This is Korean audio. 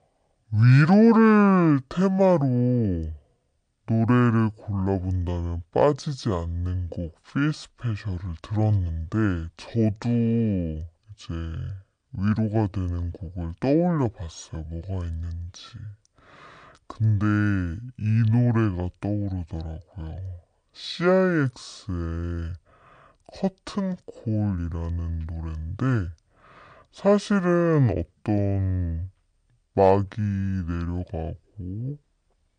위로를 테마로 노래를 골라본다면 빠지지 않는 곡 f e e l Special'을 들었는데 저도 이제. 위로가 되는 곡을 떠올려 봤어요. 뭐가 있는지. 근데 이 노래가 떠오르더라고요. CIX의 커튼콜이라는 노래인데 사실은 어떤 막이 내려가고